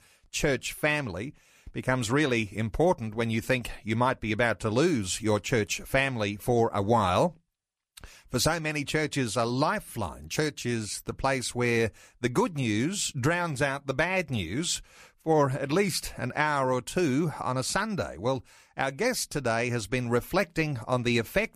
church family becomes really important when you think you might be about to lose your church family for a while. For so many churches, a lifeline. Church is the place where the good news drowns out the bad news for at least an hour or two on a Sunday. Well, our guest today has been reflecting on the